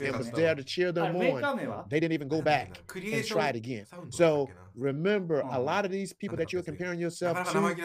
and was there to cheer them on. They didn't even go back and try it again. So remember, a lot of these people that you're comparing yourself to,